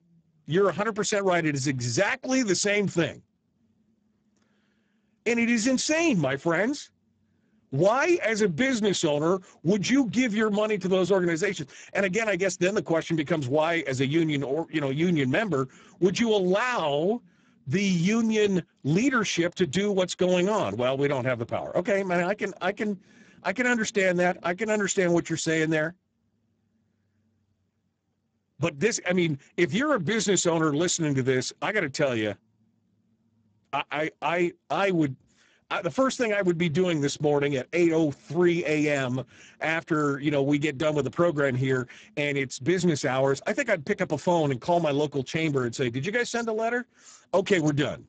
You're 100% right. It is exactly the same thing. And it is insane, my friends. Why as a business owner would you give your money to those organizations? And again, I guess then the question becomes why as a union or you know union member would you allow the union leadership to do what's going on? Well, we don't have the power. Okay, man, I can I can I can understand that. I can understand what you're saying there. But this, I mean, if you're a business owner listening to this, I gotta tell you, I I I, I would I, the first thing i would be doing this morning at 803 a.m. after you know we get done with the program here and it's business hours i think i'd pick up a phone and call my local chamber and say did you guys send a letter okay we're done